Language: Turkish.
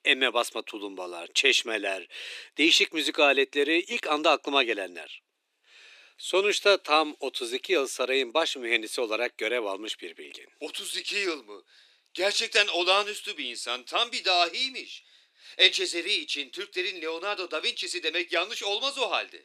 emme basma tulumbalar, çeşmeler, değişik müzik aletleri ilk anda aklıma gelenler. Sonuçta tam 32 yıl sarayın baş mühendisi olarak görev almış bir bilgin. 32 yıl mı? Gerçekten olağanüstü bir insan, tam bir dahiymiş. El Cezeri için Türklerin Leonardo da Vinci'si demek yanlış olmaz o halde.